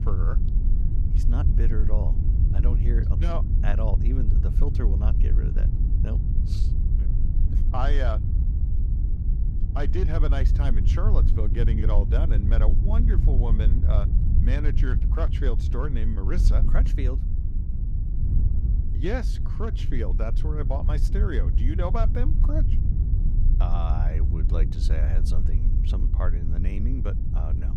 for her he's not bitter at all i don't hear a no. p- at all even the filter will not get rid of that no nope. yeah. I, uh, I did have a nice time in charlottesville getting it all done and met a wonderful woman uh, manager at the crutchfield store named marissa crutchfield yes crutchfield that's where i bought my stereo do you know about them crutch I would like to say I had something, some part in the naming, but uh, no.